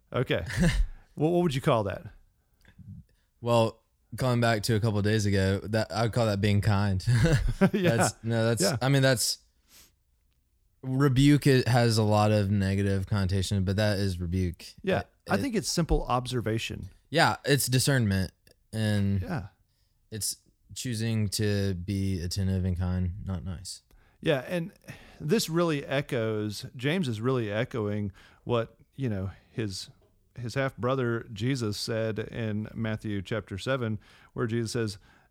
Okay. well, what would you call that? Well, going back to a couple of days ago that I would call that being kind. yeah. That's, no, that's, yeah. I mean, that's rebuke. It has a lot of negative connotation, but that is rebuke. Yeah. It, I it, think it's simple observation. Yeah. It's discernment. And yeah, it's choosing to be attentive and kind not nice yeah and this really echoes james is really echoing what you know his his half brother jesus said in matthew chapter 7 where jesus says